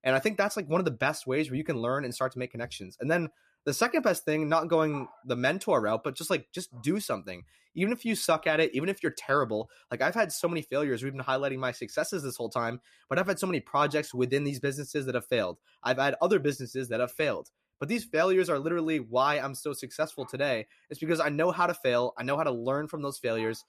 And I think that's like one of the best ways where you can learn and start to make connections. And then the second best thing, not going the mentor route, but just like, just do something. Even if you suck at it, even if you're terrible, like I've had so many failures, we've been highlighting my successes this whole time, but I've had so many projects within these businesses that have failed. I've had other businesses that have failed. But these failures are literally why I'm so successful today. It's because I know how to fail. I know how to learn from those failures